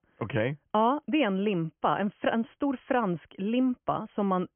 Okay. Ja, det är en limpa, en, fr- en stor fransk limpa som man